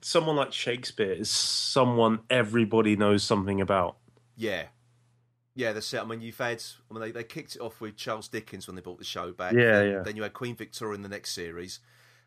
someone like shakespeare is someone everybody knows something about yeah yeah the set i mean you've had i mean they, they kicked it off with charles dickens when they brought the show back yeah and, yeah then you had queen victoria in the next series